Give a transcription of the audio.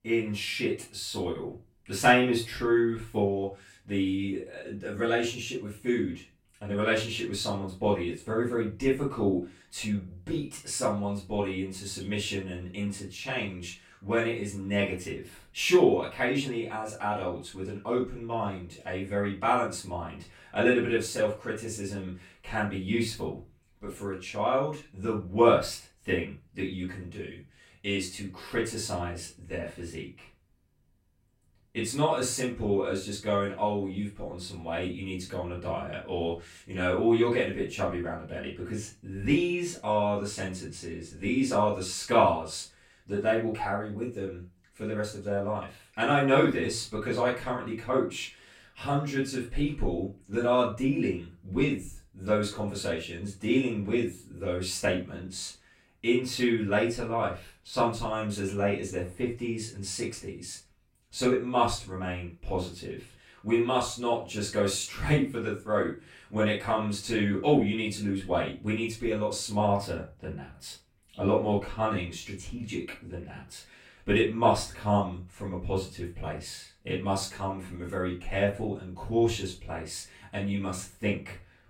in shit soil. The same is true for the, uh, the relationship with food. In the relationship with someone's body it's very very difficult to beat someone's body into submission and into change when it is negative Sure occasionally as adults with an open mind a very balanced mind a little bit of self-criticism can be useful but for a child the worst thing that you can do is to criticize their physique it's not as simple as just going oh you've put on some weight you need to go on a diet or you know or oh, you're getting a bit chubby around the belly because these are the sentences these are the scars that they will carry with them for the rest of their life and i know this because i currently coach hundreds of people that are dealing with those conversations dealing with those statements into later life sometimes as late as their 50s and 60s so, it must remain positive. We must not just go straight for the throat when it comes to, oh, you need to lose weight. We need to be a lot smarter than that, a lot more cunning, strategic than that. But it must come from a positive place. It must come from a very careful and cautious place. And you must think